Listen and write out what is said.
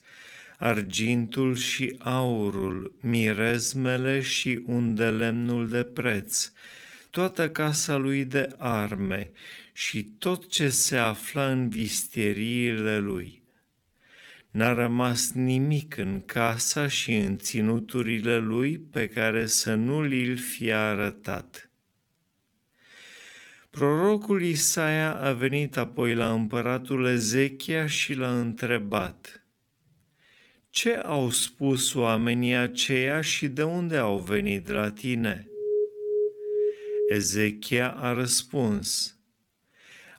argintul și aurul, mirezmele și unde lemnul de preț, toată casa lui de arme și tot ce se afla în vistieriile lui, n-a rămas nimic în casa și în ținuturile lui pe care să nu li-l fie arătat. Prorocul Isaia a venit apoi la împăratul Ezechia și l-a întrebat, Ce au spus oamenii aceia și de unde au venit la tine?" Ezechia a răspuns,